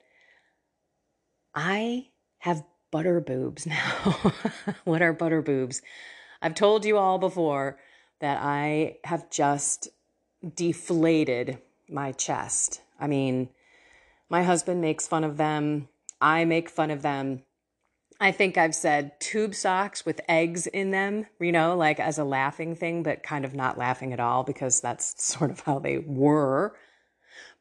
I have butter boobs now. what are butter boobs? I've told you all before that I have just deflated my chest. I mean, my husband makes fun of them. I make fun of them. I think I've said tube socks with eggs in them, you know, like as a laughing thing, but kind of not laughing at all because that's sort of how they were